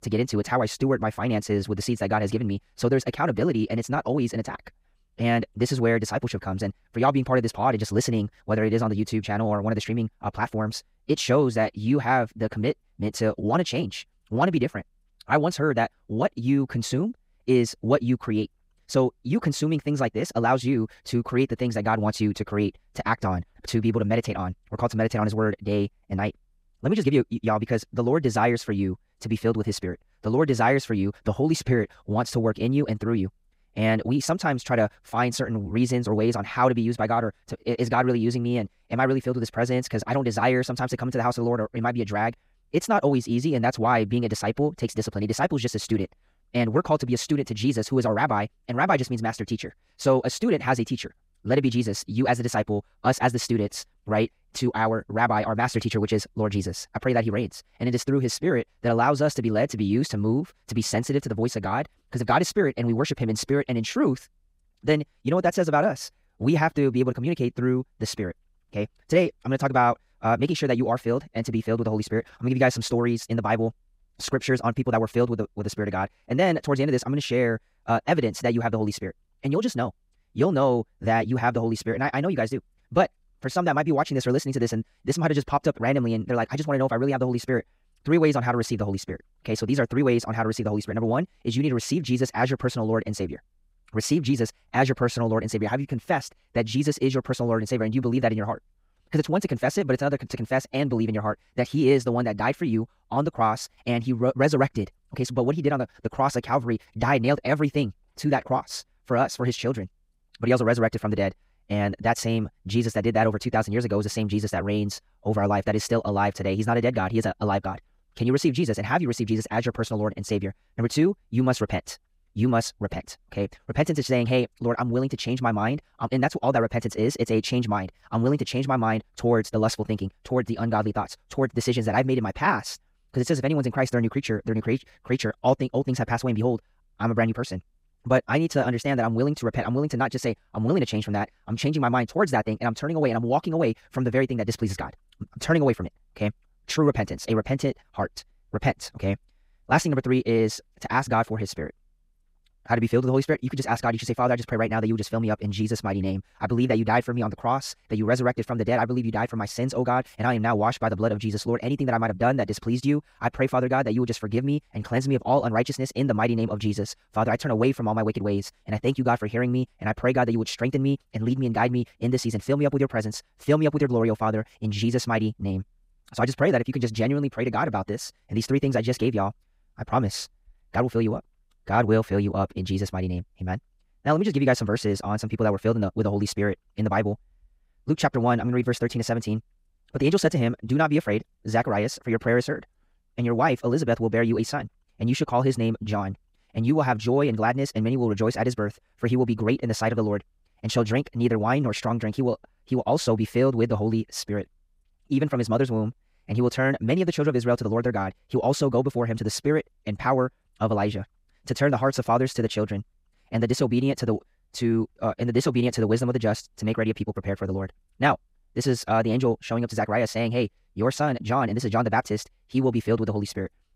to get into it's how i steward my finances with the seeds that god has given me so there's accountability and it's not always an attack and this is where discipleship comes and for y'all being part of this pod and just listening whether it is on the youtube channel or one of the streaming uh, platforms it shows that you have the commitment to want to change, want to be different. I once heard that what you consume is what you create. So, you consuming things like this allows you to create the things that God wants you to create, to act on, to be able to meditate on. We're called to meditate on His word day and night. Let me just give you, y'all, because the Lord desires for you to be filled with His spirit the lord desires for you the holy spirit wants to work in you and through you and we sometimes try to find certain reasons or ways on how to be used by god or to is god really using me and am i really filled with his presence because i don't desire sometimes to come into the house of the lord or it might be a drag it's not always easy and that's why being a disciple takes discipline a disciple is just a student and we're called to be a student to jesus who is our rabbi and rabbi just means master teacher so, a student has a teacher. Let it be Jesus, you as the disciple, us as the students, right? To our rabbi, our master teacher, which is Lord Jesus. I pray that he reigns. And it is through his spirit that allows us to be led, to be used, to move, to be sensitive to the voice of God. Because if God is spirit and we worship him in spirit and in truth, then you know what that says about us? We have to be able to communicate through the spirit, okay? Today I'm going to talk about uh, making sure that you are filled and to be filled with the Holy Spirit. I'm going to give you guys some stories in the Bible, scriptures on people that were filled with the with the Spirit of God, and then towards the end of this, I'm going to share uh, evidence that you have the Holy Spirit, and you'll just know. You'll know that you have the Holy Spirit, and I, I know you guys do. But for some that might be watching this or listening to this, and this might have just popped up randomly, and they're like, "I just want to know if I really have the Holy Spirit." Three ways on how to receive the Holy Spirit. Okay, so these are three ways on how to receive the Holy Spirit. Number one is you need to receive Jesus as your personal Lord and Savior. Receive Jesus as your personal Lord and Savior. Have you confessed that Jesus is your personal Lord and Savior? And do you believe that in your heart? Because it's one to confess it, but it's another to confess and believe in your heart that He is the one that died for you on the cross and He re- resurrected. Okay, so but what he did on the, the cross at Calvary died, nailed everything to that cross for us, for his children. But he also resurrected from the dead. And that same Jesus that did that over two thousand years ago is the same Jesus that reigns over our life, that is still alive today. He's not a dead God. He is a alive God. Can you receive Jesus and have you received Jesus as your personal Lord and Savior? Number two, you must repent. You must repent. Okay. Repentance is saying, hey, Lord, I'm willing to change my mind. Um, and that's what all that repentance is. It's a change mind. I'm willing to change my mind towards the lustful thinking, towards the ungodly thoughts, towards decisions that I've made in my past. Because it says, if anyone's in Christ, they're a new creature. They're a new crea- creature. All thi- old things have passed away. And behold, I'm a brand new person. But I need to understand that I'm willing to repent. I'm willing to not just say, I'm willing to change from that. I'm changing my mind towards that thing and I'm turning away and I'm walking away from the very thing that displeases God. I'm turning away from it. Okay. True repentance, a repentant heart. Repent. Okay. Last thing, number three, is to ask God for his spirit how to be filled with the holy spirit you could just ask God you should say father i just pray right now that you will just fill me up in jesus mighty name i believe that you died for me on the cross that you resurrected from the dead i believe you died for my sins oh god and i am now washed by the blood of jesus lord anything that i might have done that displeased you i pray father god that you will just forgive me and cleanse me of all unrighteousness in the mighty name of jesus father i turn away from all my wicked ways and i thank you god for hearing me and i pray god that you would strengthen me and lead me and guide me in this season fill me up with your presence fill me up with your glory o oh father in jesus mighty name so i just pray that if you can just genuinely pray to god about this and these three things i just gave y'all i promise god will fill you up god will fill you up in jesus mighty name amen now let me just give you guys some verses on some people that were filled in the, with the holy spirit In the Bible. Luke chapter one, I'm going to read verse thirteen to seventeen. But the angel said to him, Do not be afraid, Zacharias, for your prayer is heard, and your wife, Elizabeth, will bear you a son, and you shall call his name John, and you will have joy and gladness, and many will rejoice at his birth, for he will be great in the sight of the Lord, and shall drink neither wine nor strong drink. He will he will also be filled with the Holy Spirit, even from his mother's womb. And he will turn many of the children of Israel to the Lord their God. He will also go before him to the spirit and power of Elijah, to turn the hearts of fathers to the children, and the disobedient to the to uh, and the disobedient to the wisdom of the just, to make ready a people prepared for the Lord. Now, this is uh, the angel showing up to Zachariah saying, "Hey, your son John, and this is John the Baptist, he will be filled with the Holy Spirit."